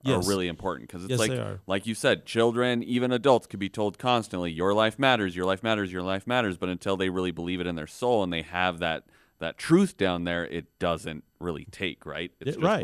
yes. are really important because it's yes, like like you said, children even adults could be told constantly, "Your life matters. Your life matters. Your life matters." But until they really believe it in their soul and they have that that truth down there, it doesn't really take right. It's right.